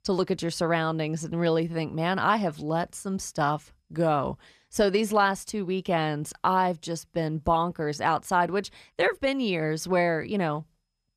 to look at your surroundings and really think, man, I have let some stuff go. So these last two weekends, I've just been bonkers outside, which there have been years where, you know,